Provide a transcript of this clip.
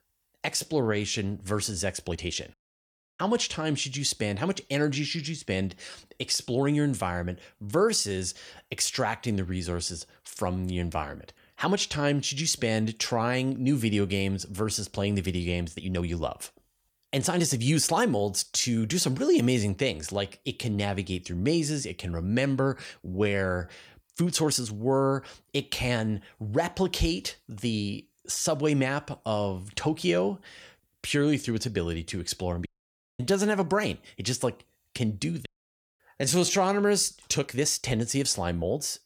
exploration versus exploitation, how much time should you spend, how much energy should you spend exploring your environment versus extracting the resources from the environment how much time should you spend trying new video games versus playing the video games that you know you love and scientists have used slime molds to do some really amazing things like it can navigate through mazes it can remember where food sources were it can replicate the subway map of tokyo purely through its ability to explore and be and it doesn't have a brain it just like can do this and so, astronomers took this tendency of slime molds